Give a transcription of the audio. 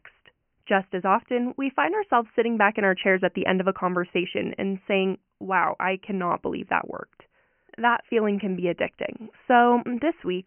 Just as often, we find ourselves sitting back in our chairs at the end of a conversation and saying, Wow, I cannot believe that worked. That feeling can be addicting. So, this